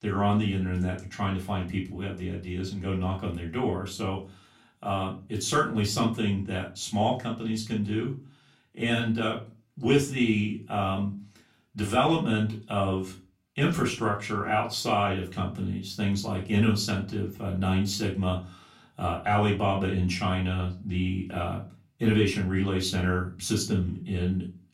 on the internet. They're trying to find people who have the ideas and go knock on their door. So uh, it's certainly something that small companies can do. And uh, with the um, development of Infrastructure outside of companies, things like InnoCentive, uh, Nine Sigma, uh, Alibaba in China, the uh, Innovation Relay Center system in